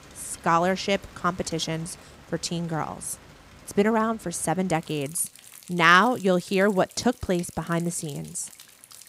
scholarship competitions for teen girls. It's been around for seven decades. Now you'll hear what took place behind the scenes.